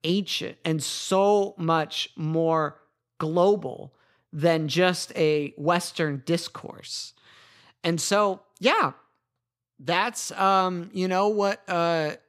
ancient and so much more global than just a Western discourse. And so, yeah, that's, um, you know, what, uh,